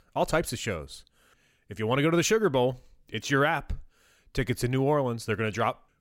all types of shows. If you want to go to the Sugar Bowl, it's your app. Tickets to New Orleans—they're going to drop